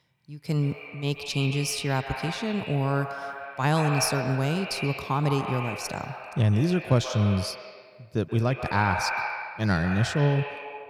you can make changes to your application or file in a certain way to accommodate your lifestyle. Yeah, and these are questions that we like to ask in our initial